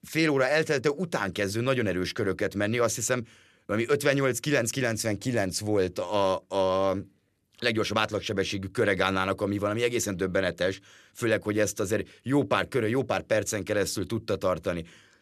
fél óra eltelte után kezdő nagyon erős köröket menni. Azt hiszem, ami 58-99 volt a, a, leggyorsabb átlagsebességű köregánának, ami valami egészen döbbenetes, főleg, hogy ezt azért jó pár körö, jó pár percen keresztül tudta tartani.